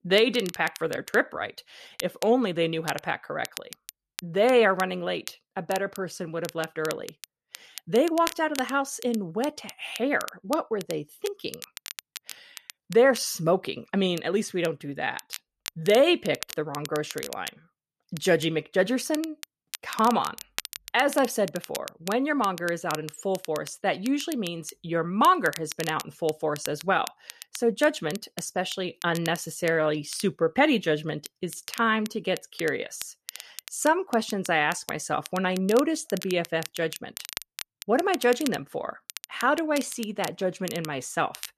They didn't pack for their trip right. If only they knew how to pack correctly. They are running late. A better person would have left early. They walked out of the house in wet hair. What were they thinking? They're smoking. I mean, at least we don't do that. They picked the wrong grocery line. Judgy McJudgerson? Come on. As I've said before, when your monger is out in full force, that usually means your monger has been out in full force as well. So, judgment, especially unnecessarily super petty judgment, is time to get curious. Some questions I ask myself when I notice the BFF judgment what am I judging them for? How do I see that judgment in myself?